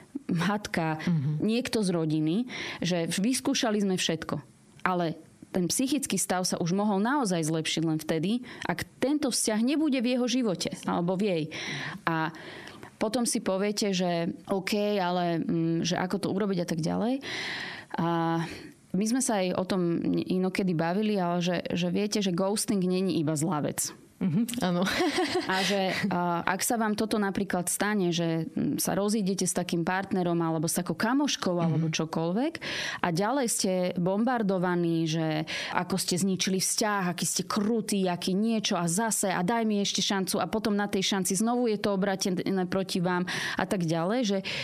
matka, mm-hmm. niekto z rodiny, že vyskúšali sme všetko, ale ten psychický stav sa už mohol naozaj zlepšiť len vtedy, ak tento vzťah nebude v jeho živote, alebo v jej. A potom si poviete, že OK, ale že ako to urobiť a tak ďalej. A my sme sa aj o tom inokedy bavili, ale že, že viete, že ghosting není iba zlá vec. Mm-hmm. Ano. A že ak sa vám toto napríklad stane, že sa rozídete s takým partnerom alebo s takou kamoškou, mm-hmm. alebo čokoľvek a ďalej ste bombardovaní, že ako ste zničili vzťah, aký ste krutý, aký niečo a zase a daj mi ešte šancu a potom na tej šanci znovu je to obratené proti vám a tak ďalej, že